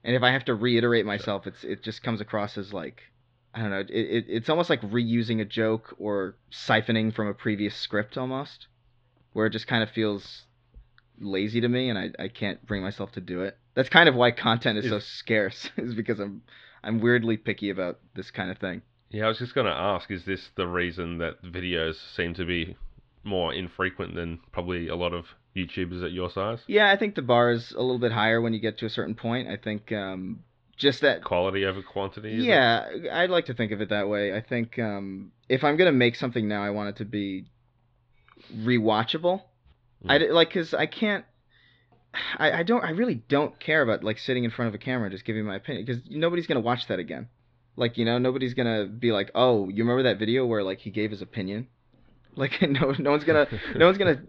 And if I have to reiterate myself, it's it just comes across as like, I don't know it, it, it's almost like reusing a joke or siphoning from a previous script almost where it just kind of feels lazy to me and i I can't bring myself to do it. That's kind of why content is it's, so it's, scarce is because i'm I'm weirdly picky about this kind of thing, yeah, I was just gonna ask, is this the reason that videos seem to be more infrequent than probably a lot of YouTubers at your size. Yeah, I think the bar is a little bit higher when you get to a certain point. I think um, just that quality over quantity. Yeah, is I'd like to think of it that way. I think um, if I'm gonna make something now, I want it to be rewatchable. Mm. I like because I can't. I I don't. I really don't care about like sitting in front of a camera just giving my opinion because nobody's gonna watch that again. Like you know, nobody's gonna be like, oh, you remember that video where like he gave his opinion like no, no one's gonna no one's gonna